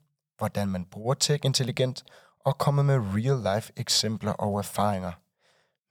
hvordan man bruger tech intelligent og kommer med real-life eksempler og erfaringer.